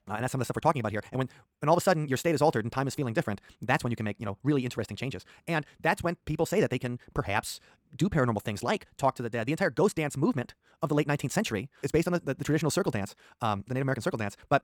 Uh, and that's some of the stuff we're talking about here. And when. And all of a sudden, your state is altered, and time is feeling different. That's when you can make, you know, really interesting changes. And that's when people say that they can perhaps do paranormal things, like talk to the dead. The entire ghost dance movement of the late 19th century is based on the the, the traditional circle dance, um, the Native American circle dance. But